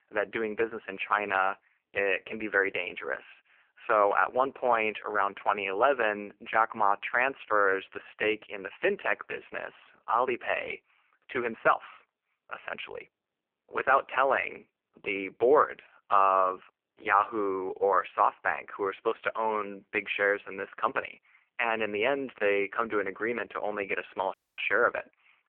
that doing business in China it can be very dangerous. So, at one point around 2011, Jack Ma transfers the stake in the fintech business, Alipay, to himself, essentially, without telling the board. Of Yahoo or Softbank, who are supposed to own big shares in this company. And in the end, they come to an agreement to only get a small share of it.